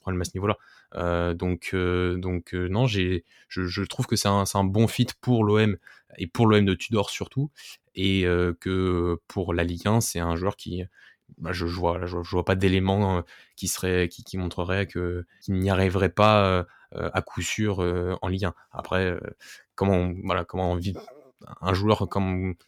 problème à ce niveau-là. Euh, donc euh, donc euh, non, j'ai je, je trouve que c'est un c'est un bon fit pour l'OM et pour l'OM de Tudor surtout. Et euh, que pour la Ligue 1, c'est un joueur qui, bah, je, je vois, je, je vois pas d'éléments euh, qui seraient qui, qui montrerait que qui n'y arriverait pas euh, à coup sûr euh, en Ligue 1. Après, euh, comment, voilà, comment on vit, un joueur comment,